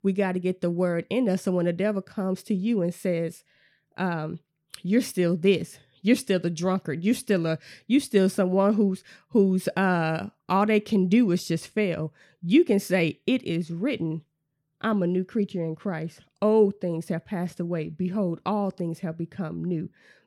We got to get the word in us. So when the devil comes to you and says, um, You're still this you're still the drunkard you're still a you still someone who's who's uh all they can do is just fail you can say it is written I'm a new creature in Christ old things have passed away behold all things have become new